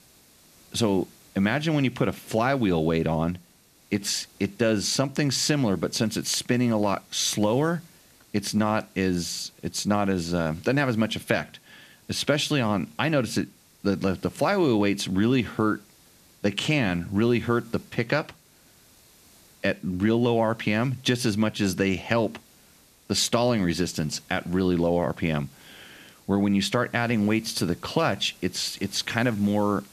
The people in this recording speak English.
so imagine when you put a flywheel weight on it's it does something similar but since it's spinning a lot slower it's not as it's not as uh, doesn't have as much effect especially on I noticed it the, the, the flywheel weights really hurt they can really hurt the pickup at real low rpm just as much as they help the stalling resistance at really low RPM, where when you start adding weights to the clutch, it's it's kind of more